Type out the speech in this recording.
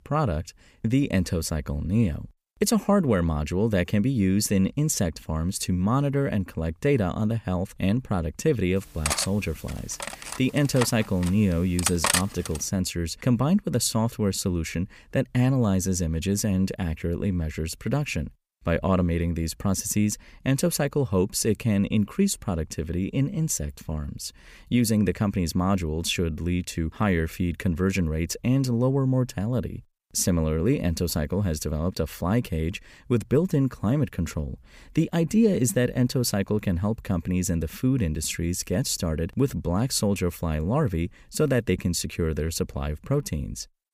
product, the Entocycle Neo. It's a hardware module that can be used in insect farms to monitor and collect data on the health and productivity of black soldier flies. The Entocycle Neo uses optical sensors combined with a software solution that analyzes images and accurately measures production. By automating these processes, Entocycle hopes it can increase productivity in insect farms. Using the company's modules should lead to higher feed conversion rates and lower mortality. Similarly, Entocycle has developed a fly cage with built in climate control. The idea is that Entocycle can help companies in the food industries get started with black soldier fly larvae so that they can secure their supply of proteins